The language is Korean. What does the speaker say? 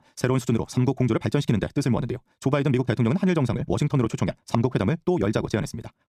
새로운 수준으로 삼국 공조를 발전시키는데 뜻을 모았는데요. 조바이든 미국 대통령은 한일 정상을 워싱턴으로 초청해 삼국 회담을 또 열자고 제안했습니다.